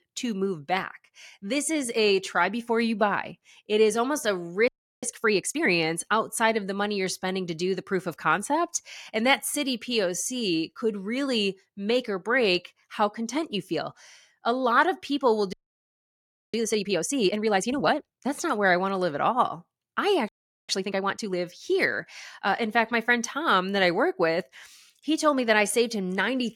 to move back. This is a try before you buy. It is almost a risk free experience outside of the money you're spending to do the proof of concept. And that city POC could really make or break how content you feel a lot of people will do the city poc and realize you know what that's not where i want to live at all i actually think i want to live here uh, in fact my friend tom that i work with he told me that i saved him